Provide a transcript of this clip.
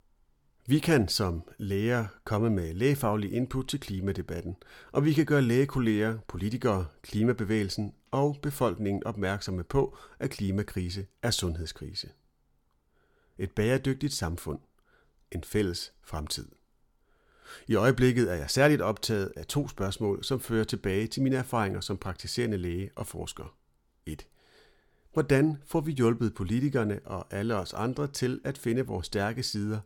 Vi kan som læger komme med lægefaglig input til klimadebatten, og vi kan gøre lægekolleger, politikere, klimabevægelsen og befolkningen opmærksomme på, at klimakrise er sundhedskrise. Et bæredygtigt samfund. En fælles fremtid. I øjeblikket er jeg særligt optaget af to spørgsmål, som fører tilbage til mine erfaringer som praktiserende læge og forsker. 1. Hvordan får vi hjulpet politikerne og alle os andre til at finde vores stærke sider